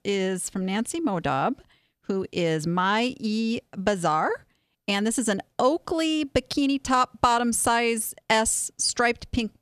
is from nancy modob who is my e bazaar and this is an Oakley bikini top bottom size S striped pink